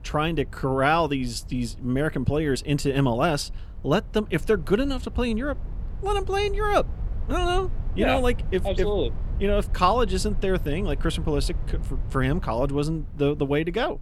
trying to corral these these American players into MLS, let them if they're good enough to play in Europe let him play in europe i don't know you yeah, know like if, if you know if college isn't their thing like christian pulisic for, for him college wasn't the the way to go